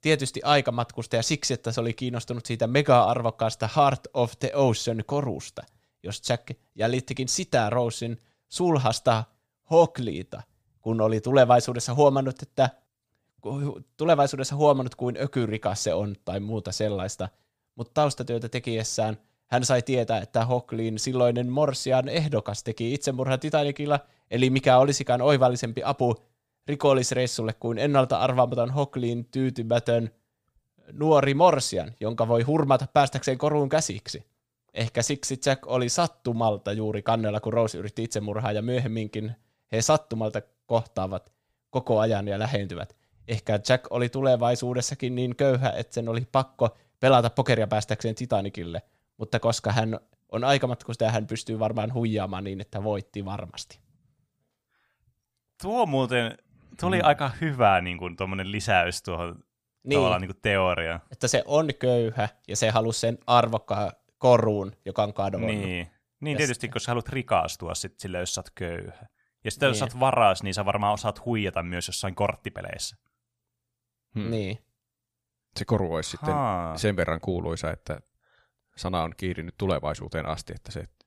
tietysti aikamatkusta ja siksi, että se oli kiinnostunut siitä mega-arvokkaasta Heart of the Ocean korusta, jos Jack jäljittikin sitä Rosen sulhasta Hockleyta, kun oli tulevaisuudessa huomannut, että tulevaisuudessa huomannut, kuin ökyrikas se on tai muuta sellaista, mutta taustatyötä tekiessään hän sai tietää, että hokliin silloinen Morsian ehdokas teki itsemurhan Titanicilla, eli mikä olisikaan oivallisempi apu rikollisreissulle kuin ennalta arvaamaton hokliin tyytymätön nuori morsian, jonka voi hurmata päästäkseen koruun käsiksi. Ehkä siksi Jack oli sattumalta juuri kannella, kun Rose yritti itsemurhaa, ja myöhemminkin he sattumalta kohtaavat koko ajan ja lähentyvät. Ehkä Jack oli tulevaisuudessakin niin köyhä, että sen oli pakko pelata pokeria päästäkseen Titanikille, mutta koska hän on aikamatkusta sitä hän pystyy varmaan huijaamaan niin, että voitti varmasti. Tuo muuten, Tuo oli hmm. aika hyvä niin kuin, lisäys tuohon niin. Niin teoriaan. Että se on köyhä ja se haluaa sen arvokkaan koruun, joka on kadonnut. Niin, niin tietysti, kun sä haluat rikaastua, sit sillä, jos sä köyhä. Ja sitten niin. jos sä varas, niin sä varmaan osaat huijata myös jossain korttipeleissä. Hmm. Niin. Se koru olisi Haa. sitten sen verran kuuluisa, että sana on kiirinyt tulevaisuuteen asti, että se